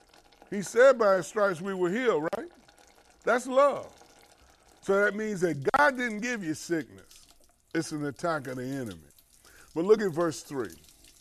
he said by his stripes we were healed right that's love so that means that god didn't give you sickness it's an attack on the enemy. But look at verse 3.